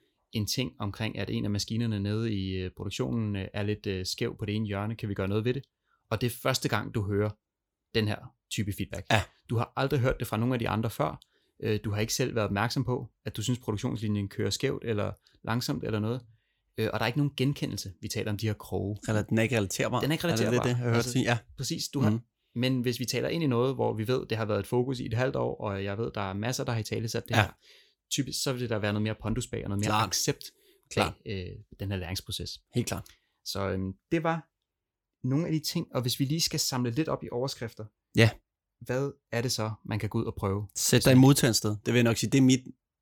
en ting omkring, at en af maskinerne nede i uh, produktionen uh, er lidt uh, skæv på det ene hjørne. Kan vi gøre noget ved det? Og det er første gang, du hører den her type feedback. Ja. Du har aldrig hørt det fra nogen af de andre før. Uh, du har ikke selv været opmærksom på, at du synes, produktionslinjen kører skævt eller langsomt eller noget. Uh, og der er ikke nogen genkendelse, vi taler om de her kroge. Eller, den er ikke relaterbar. Den er ikke relaterbar. Er det, det jeg har hørt altså, ja. Præcis. Du mm-hmm. har. Men hvis vi taler ind i noget, hvor vi ved, det har været et fokus i et halvt år, og jeg ved, der er masser, der har i tale sat det ja. her, typisk så vil der være noget mere pondus bag, og noget mere klar, accept i øh, den her læringsproces. Helt klart. Så øhm, det var nogle af de ting, og hvis vi lige skal samle lidt op i overskrifter, ja. hvad er det så, man kan gå ud og prøve? Sæt dig i modtagerens sted. Det vil jeg nok sige, det er mit